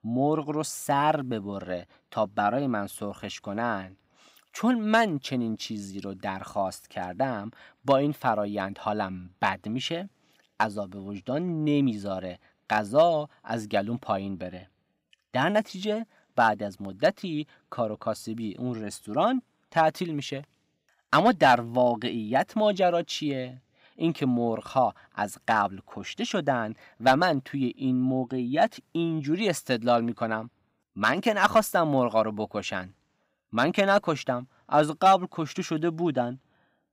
مرغ رو سر ببره تا برای من سرخش کنن چون من چنین چیزی رو درخواست کردم با این فرایند حالم بد میشه عذاب وجدان نمیذاره قضا از گلون پایین بره در نتیجه بعد از مدتی کاروکاسبی اون رستوران تعطیل میشه اما در واقعیت ماجرا چیه؟ اینکه مرغها از قبل کشته شدن و من توی این موقعیت اینجوری استدلال میکنم من که نخواستم مرغا رو بکشن من که نکشتم از قبل کشته شده بودن